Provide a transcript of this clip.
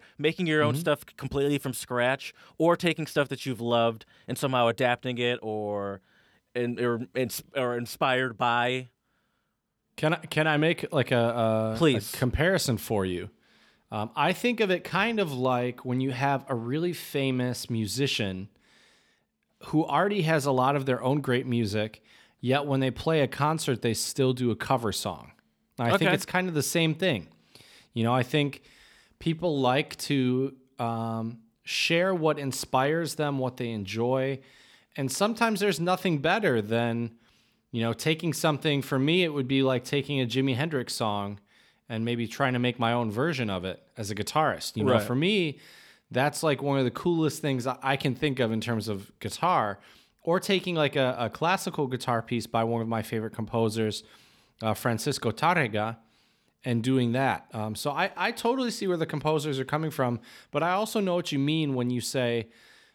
making your own mm-hmm. stuff completely from scratch, or taking stuff that you've loved and somehow adapting it or, or, or inspired by can I, can I make like a, a please a comparison for you? Um, I think of it kind of like when you have a really famous musician who already has a lot of their own great music, yet when they play a concert, they still do a cover song. I okay. think it's kind of the same thing. You know, I think people like to um, share what inspires them, what they enjoy. And sometimes there's nothing better than, you know, taking something. For me, it would be like taking a Jimi Hendrix song and maybe trying to make my own version of it as a guitarist. You right. know, for me, that's like one of the coolest things I can think of in terms of guitar, or taking like a, a classical guitar piece by one of my favorite composers. Uh, francisco tarrega and doing that um, so I, I totally see where the composers are coming from but i also know what you mean when you say